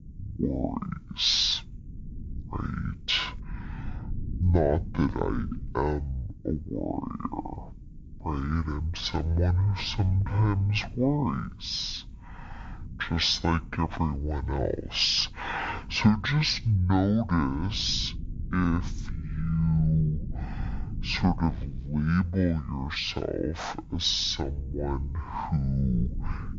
worries, right? Not that I am a worrier, right? I'm someone who sometimes worries. Just like everyone else. So just notice if you sort of label yourself as someone who